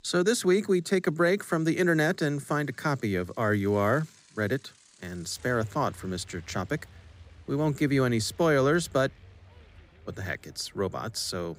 So, this week we take a break from the internet and find a copy of RUR, Reddit, and Spare a Thought for Mr. Chopik. We won't give you any spoilers, but. What the heck, it's robots, so,